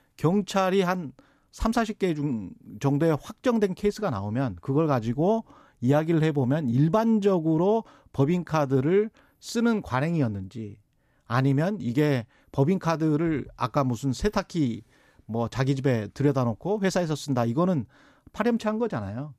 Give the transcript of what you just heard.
경찰이 한 30, 40개 정도에 확정된 케이스가 나오면 그걸 가지고 이야기를 해보면 일반적으로 법인카드를 쓰는 관행이었는지 아니면 이게 법인카드를 아까 무슨 세탁기 뭐, 자기 집에 들여다 놓고 회사에서 쓴다. 이거는 파렴치 한 거잖아요.